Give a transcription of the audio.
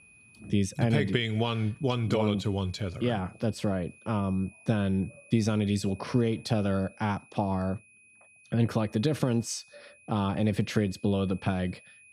these entities the peg ent- being one, one, dollar $1 to one Tether. Right? Yeah, that's right. Um, then these entities will create Tether at par and collect the difference. Uh, and if it trades below the peg,